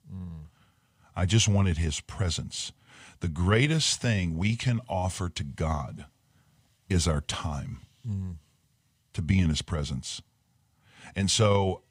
Mm. I just wanted his presence. The greatest thing we can offer to God is our time mm. to be in his presence. And so